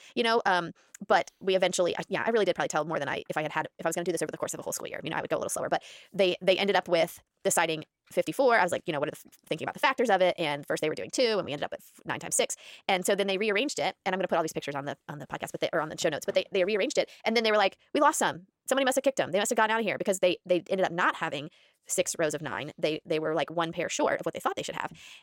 you know um but we eventually i yeah i really did probably tell more than i if i had had if i was going to do this over the course of a whole school year you know i would go a little slower but they they ended up with deciding 54 i was like you know what are the f- thinking about the factors of it and first they were doing two and we ended up at f- nine times six and so then they rearranged it and i'm going to put all these pictures on the on the podcast but they are on the show notes but they they rearranged it and then they were like we lost some somebody must have kicked them they must have gotten out of here because they they ended up not having six rows of nine they they were like one pair short of what they thought they should have